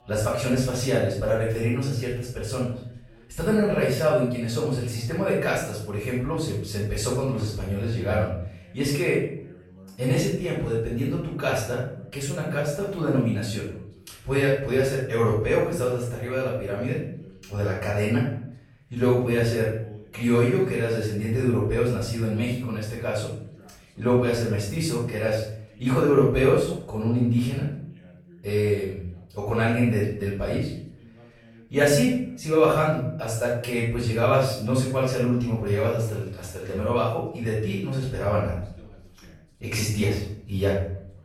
Las facciones faciales para referirnos a ciertas personas. Está tan enraizado en quienes somos. El sistema de castas, por ejemplo, se, se empezó cuando los españoles llegaron. Y es que. En ese tiempo, dependiendo tu casta, que es una casta, tu denominación. Podía, podía ser europeo, que estabas hasta arriba de la pirámide o de la cadena. Y luego podía ser criollo, que eras descendiente de europeos, nacido en México en este caso. Y luego podía ser mestizo, que eras hijo de europeos con un indígena. Eh, o con alguien de, del país, y así se iba bajando hasta que pues llegabas, no sé cuál sea el último, pero llegabas hasta el, hasta el de mero abajo y de ti no se esperaba nada, existías y ya,